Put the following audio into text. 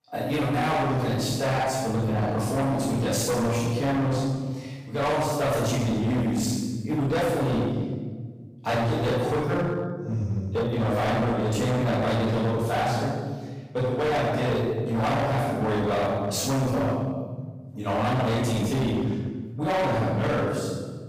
Uh, you know, now we're looking at stats. We're looking at performance. We've got slow-motion cameras. we got all this stuff that you can use. It would definitely—I'd get there quicker. Mm-hmm. If, you know, if I am going to be a champion, I'd probably get there a little bit faster. But the way I did it, you know, I don't have to worry about a swing thought. You know, when I'm on AT&T, we all going to have nerves.